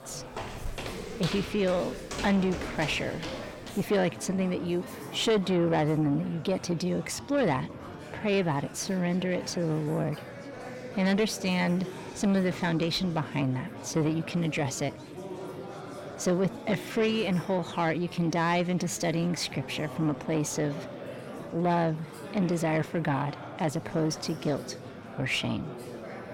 if you feel undue pressure, you feel like it's something that you should do rather than that you get to do, explore that, pray about it, surrender it to the Lord, and understand some of the foundation behind that so that you can address it. So, with a free and whole heart, you can dive into studying Scripture from a place of love. And desire for God as opposed to guilt or shame.